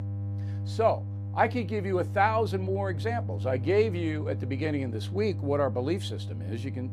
So I could give you a thousand more examples. I gave you at the beginning of this week what our belief system is. You can